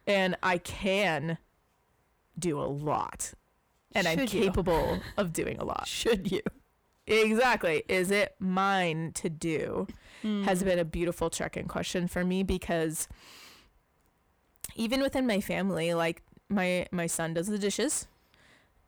and I can do a lot and should i'm capable of doing a lot should you exactly is it mine to do mm. has been a beautiful check-in question for me because even within my family like my my son does the dishes